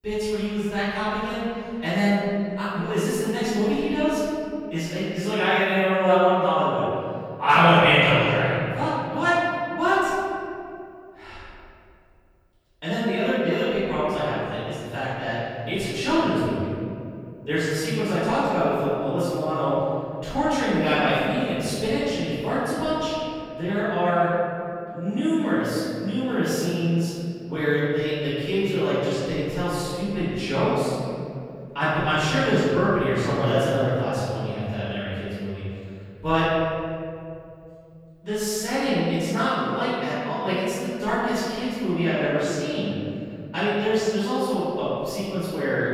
bits where he was that cop again and then I, is this the next movie he does is is like i get any role i want in hollywood i want to be in Double Dragon fuck what what and then the other the other big problems I have with it is the fact that it's a children's movie. There's the sequence I talked about with Aly- Melissa Milano torturing the guy by feeding him spinach, and he farts a bunch. There are numerous numerous scenes where they the kids are like just they tell stupid jokes. I'm I'm sure there's a burp in here somewhere. That's another classic one you have to have in every kids movie, but. The setting, it's not light at all. Like it's the darkest kids' movie I've ever seen. I mean, there's there's also a, a sequence where